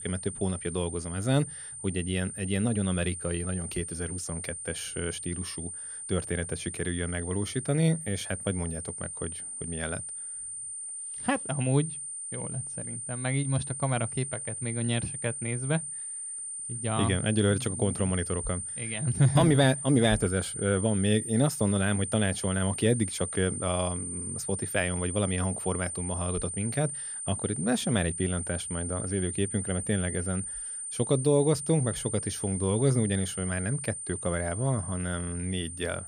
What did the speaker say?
mert több hónapja dolgozom ezen, hogy egy ilyen, egy ilyen nagyon amerikai, nagyon 2022-es stílusú történetet sikerüljön megvalósítani, és hát majd mondjátok meg, hogy, hogy milyen lett. Hát amúgy... Jó lett szerintem, meg így most a kamera képeket, még a nyerseket nézve, Ja. Igen, egyelőre csak a monitorokon. Igen. Ami, vá- ami változás van még, én azt gondolom, hogy tanácsolnám, aki eddig csak a Spotify-on vagy valamilyen hangformátumban hallgatott minket, akkor itt vásárolj már egy pillantást majd az élőképünkre, mert tényleg ezen sokat dolgoztunk, meg sokat is fogunk dolgozni, ugyanis, hogy már nem kettő kamerával, hanem négyel